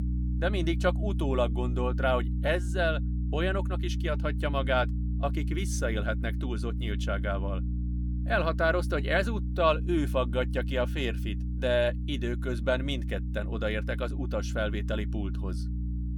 de mindig csak utólag gondolt rá, hogy ezzel Olyanoknak is kiadhatja magát, akik visszaélhetnek túlzott nyíltságával. Elhatározta, hogy ezúttal ő faggatja ki a férfit, de időközben mindketten odaértek az utasfelvételi pulthoz.